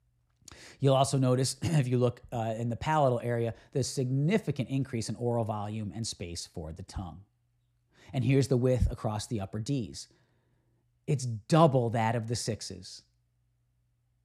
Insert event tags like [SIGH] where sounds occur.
You'll also notice, [CLEARS THROAT] if you look uh, in the palatal area, the significant increase in oral volume and space for the tongue. And here's the width across the upper Ds it's double that of the sixes